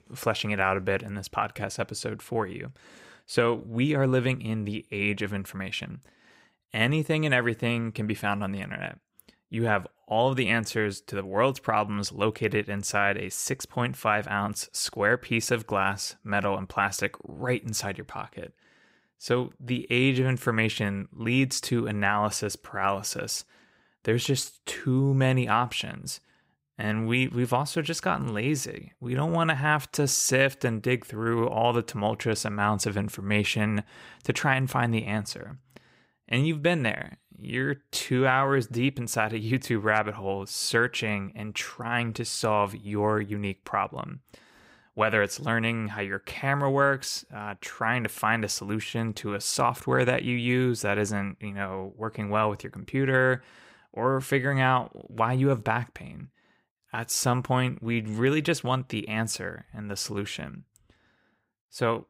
fleshing it out a bit in this podcast episode for you. So we are living in the age of information. Anything and everything can be found on the internet. You have all of the answers to the world's problems located inside a 6.5 ounce square piece of glass, metal, and plastic right inside your pocket. So, the age of information leads to analysis paralysis. There's just too many options. And we, we've also just gotten lazy. We don't want to have to sift and dig through all the tumultuous amounts of information to try and find the answer. And you've been there. You're two hours deep inside a YouTube rabbit hole, searching and trying to solve your unique problem. Whether it's learning how your camera works, uh, trying to find a solution to a software that you use that isn't, you know, working well with your computer, or figuring out why you have back pain. At some point, we'd really just want the answer and the solution. So